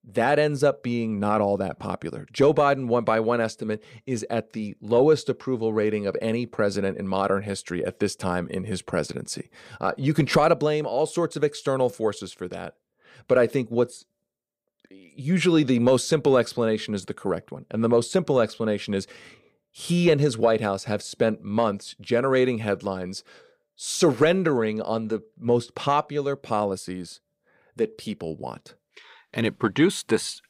that ends up being not all that popular. Joe Biden, one by one estimate, is at the lowest approval rating of any president in modern history at this time in his presidency. Uh, you can try to blame all sorts of external forces for that, but I think what's usually the most simple explanation is the correct one. And the most simple explanation is he and his White House have spent months generating headlines surrendering on the most popular policies that people want and it produced this